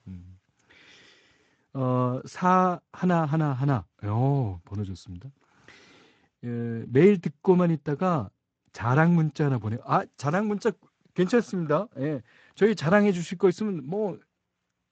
음. 어~ 사 하나 하나 하나 어~ 보내줬습니다 예, 매일 듣고만 있다가 자랑 문자 하나 보내 아 자랑 문자 괜찮습니다 예 저희 자랑해주실 거 있으면 뭐~